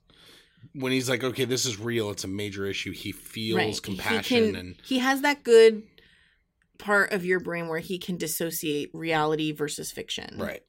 When he's like, okay, this is real. It's a major issue. He feels right. compassion he can, and he has that good part of your brain where he can dissociate reality versus fiction. Right.